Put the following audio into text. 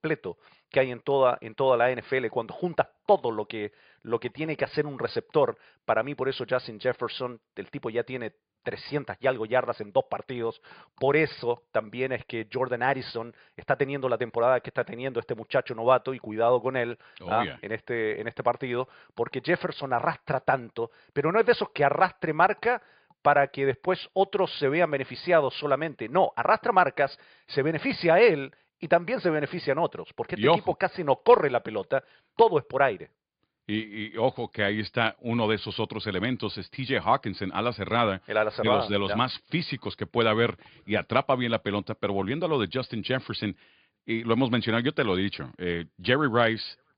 que hay en toda, en toda la NFL, cuando juntas todo lo que, lo que tiene que hacer un receptor. Para mí, por eso Justin Jefferson, el tipo ya tiene 300 y algo yardas en dos partidos. Por eso también es que Jordan Addison está teniendo la temporada que está teniendo este muchacho novato y cuidado con él oh, ¿ah? yeah. en, este, en este partido, porque Jefferson arrastra tanto, pero no es de esos que arrastre marca para que después otros se vean beneficiados solamente, no, arrastra marcas se beneficia a él y también se benefician otros, porque este ojo, equipo casi no corre la pelota, todo es por aire y, y ojo que ahí está uno de esos otros elementos, es TJ Hawkins en ala cerrada, de los, de los más físicos que pueda haber y atrapa bien la pelota, pero volviendo a lo de Justin Jefferson y lo hemos mencionado, yo te lo he dicho eh, Jerry Rice,